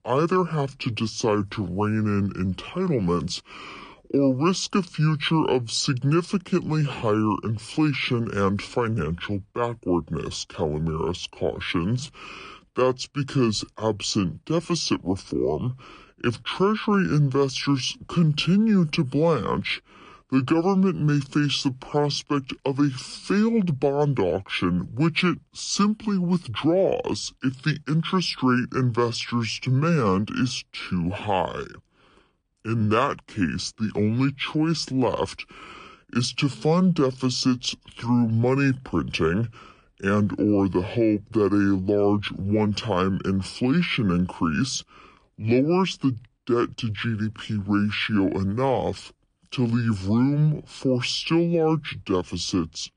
either have to decide to rein in entitlements or risk a future of significantly higher inflation and financial backwardness, Calamira's cautions. That's because absent deficit reform, if treasury investors continue to blanch, the government may face the prospect of a failed bond auction, which it simply withdraws if the interest rate investors demand is too high in that case the only choice left is to fund deficits through money printing and or the hope that a large one time inflation increase lowers the debt to gdp ratio enough to leave room for still large deficits